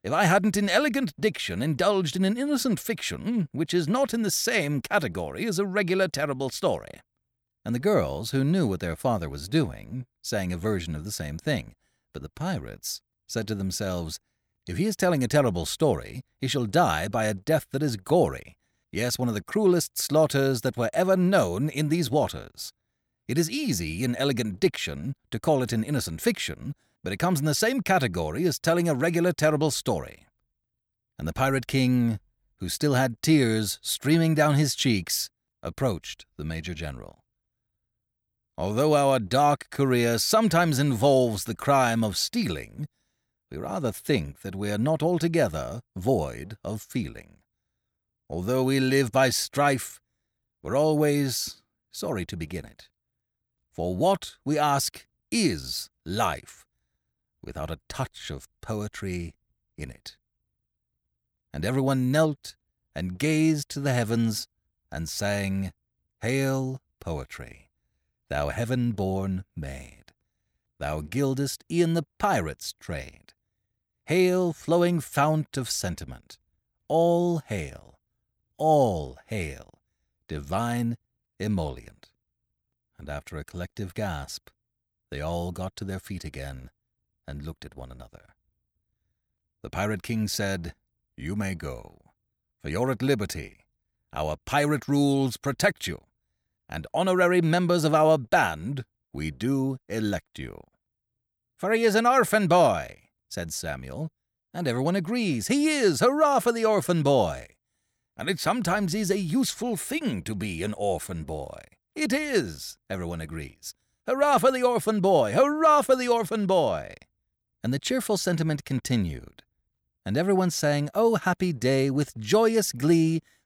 if I hadn't in elegant diction indulged in an innocent fiction which is not in the same category as a regular terrible story. And the girls, who knew what their father was doing, sang a version of the same thing, but the pirates said to themselves, if he is telling a terrible story, he shall die by a death that is gory. Yes, one of the cruelest slaughters that were ever known in these waters. It is easy, in elegant diction, to call it an innocent fiction, but it comes in the same category as telling a regular terrible story. And the Pirate King, who still had tears streaming down his cheeks, approached the Major General. Although our dark career sometimes involves the crime of stealing, we rather think that we are not altogether void of feeling. Although we live by strife, we're always sorry to begin it. For what we ask is life without a touch of poetry in it. And everyone knelt and gazed to the heavens and sang, Hail poetry, thou heaven-born maid, thou gildest e'en the pirate's trade. Hail, flowing fount of sentiment! All hail! All hail! Divine emollient! And after a collective gasp, they all got to their feet again and looked at one another. The Pirate King said, You may go, for you're at liberty. Our pirate rules protect you, and honorary members of our band, we do elect you. For he is an orphan boy! Said Samuel. And everyone agrees, He is! Hurrah for the orphan boy! And it sometimes is a useful thing to be an orphan boy. It is! Everyone agrees, Hurrah for the orphan boy! Hurrah for the orphan boy! And the cheerful sentiment continued. And everyone sang, Oh happy day! With joyous glee,